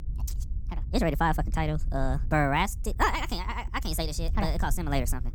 Hold on It's rated 5 fucking title Uh Barastic oh, I, I can't I, I, I can't say this shit Hold But it called Simulator something